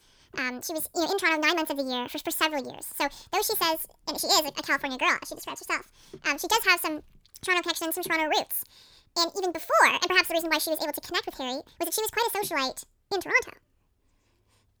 Um, she was, you know, in Toronto nine months of the year for for several years. So though she says. And she is a, a California girl, as she describes herself. Um, she does have some Toronto connection and some Toronto roots. And even before, and perhaps the reason why she was able to connect with Harry was that she was quite a socialite in Toronto.